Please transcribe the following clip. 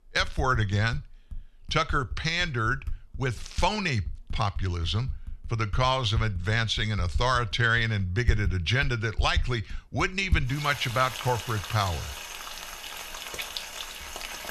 F word again, Tucker pandered with phony populism for the cause of advancing an authoritarian and bigoted agenda that likely wouldn't even do much about corporate power.